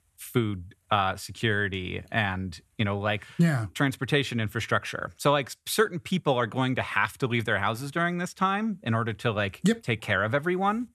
food uh, security and you know, like yeah. transportation infrastructure. So, like, certain people are going to have to leave their houses during this time in order to like yep. take care of everyone,